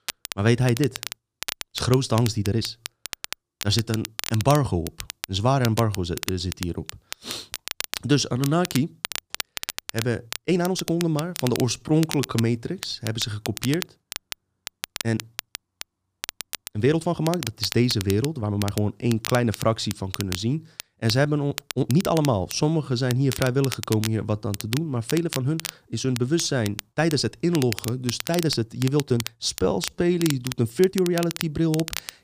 Maar weet hij dit? Dat is de grootste angst die er is. Daar zit een embargo op. Een zware embargo zit hierop. Dus Anunnaki... Hebben één nanoseconde maar... Van de oorspronkelijke matrix. Hebben ze gekopieerd. En... Een wereld van gemaakt dat is deze wereld waar we maar gewoon een kleine fractie van kunnen zien en ze hebben on, on, niet allemaal sommigen zijn hier vrijwillig gekomen hier wat aan te doen maar vele van hun is hun bewustzijn tijdens het inloggen dus tijdens het je wilt een spel spelen je doet een virtual reality bril op